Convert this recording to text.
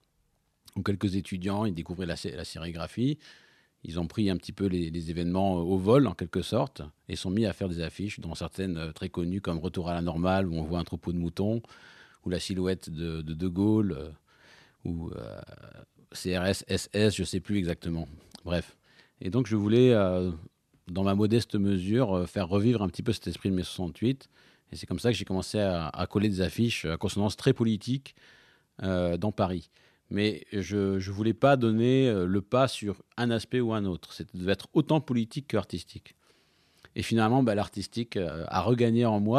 où quelques étudiants, ils découvraient la, la sérigraphie. Ils ont pris un petit peu les, les événements au vol, en quelque sorte, et sont mis à faire des affiches, dont certaines très connues comme Retour à la Normale, où on voit un troupeau de moutons. Ou la silhouette de De, de Gaulle, euh, ou euh, CRS, SS, je sais plus exactement. Bref. Et donc, je voulais, euh, dans ma modeste mesure, euh, faire revivre un petit peu cet esprit de mai 68. Et c'est comme ça que j'ai commencé à, à coller des affiches à consonance très politique euh, dans Paris. Mais je ne voulais pas donner le pas sur un aspect ou un autre. C'était devait être autant politique qu'artistique. Et finalement, ben, l'artistique a euh, regagné en moi.